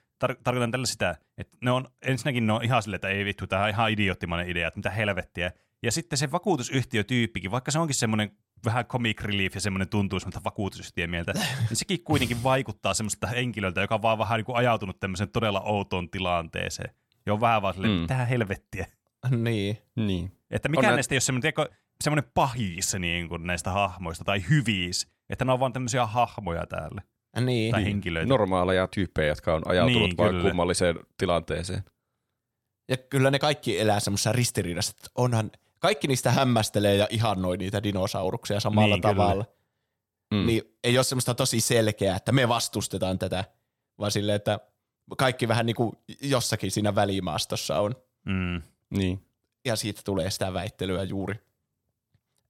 tarkoitan tällä sitä, että ne on ensinnäkin ne on ihan silleen, että ei vittu, tämä on ihan idioottimainen idea, että mitä helvettiä. Ja sitten se vakuutusyhtiötyyppikin, vaikka se onkin semmoinen vähän comic relief ja semmoinen tuntuu että vakuutusyhtiö mieltä, niin sekin kuitenkin vaikuttaa semmoiselta henkilöltä, joka on vaan vähän ajautunut tämmöiseen todella outoon tilanteeseen. Ja vähän vaan mm. silleen, helvettiä. Niin. niin. Että mikä näistä ei semmoinen pahis niin näistä hahmoista tai hyvis, että ne on vaan tämmöisiä hahmoja täällä. Niin. Tai henkilöitä. Niin. Normaaleja tyyppejä, jotka on ajautunut vain niin, tilanteeseen. Ja kyllä ne kaikki elää semmoisessa ristiriidassa, että onhan, kaikki niistä hämmästelee ja ihannoi niitä dinosauruksia samalla niin, tavalla. Mm. Niin ei ole semmoista tosi selkeää, että me vastustetaan tätä, vaan silleen, että kaikki vähän niinku jossakin siinä välimaastossa on. Mm, niin. Ja siitä tulee sitä väittelyä juuri.